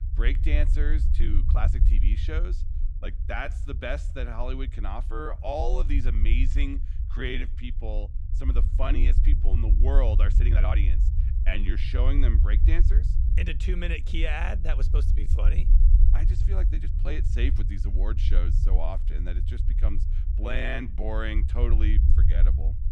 breakdancers to classic tv shows like that's the best that hollywood can offer all of these amazing creative people some of the funniest people in the world are sitting in that audience and you're showing them breakdancers in a two-minute kia ad that was supposed to be funny i just feel like they just play it safe with these award shows so often that it just becomes bland boring totally forgettable